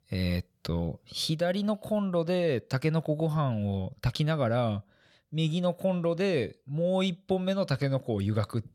うん、えー、っと、左のコンロでタケノコご飯を炊きながら、右のコンロでもう一本目のタケノコを湯がくっ